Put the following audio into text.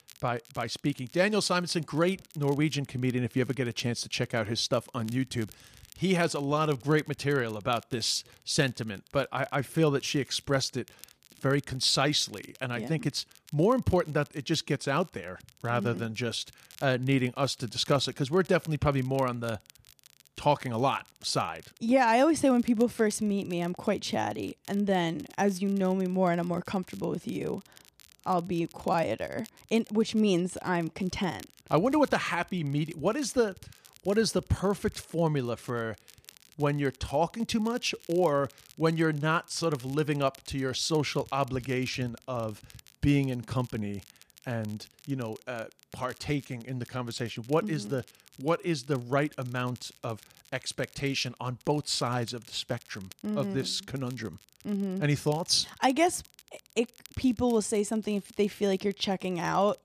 by by speaking, Daniel Simonson, great Norwegian comedian. If you ever get a chance to check out his stuff on YouTube, he has a lot of great material about this sentiment. But I, I feel that she expressed it very concisely, and I yeah. think it's more important that it just gets out there rather mm-hmm. than just uh, needing us to discuss it because we're definitely probably more on the talking a lot side. Yeah, I always say when people first meet me, I'm quite chatty, and then as you know me more and I'm more comfortable with you. I'll be quieter, which means I'm content. I wonder what the happy medium. What is the what is the perfect formula for when you're talking too much or when you're not sort of living up to your social obligation of being in company and you know uh, partaking in the conversation? What mm-hmm. is the what is the right amount of expectation on both sides of the spectrum mm-hmm. of this conundrum? Mm-hmm. Any thoughts? I guess it people will say something if they feel like you're checking out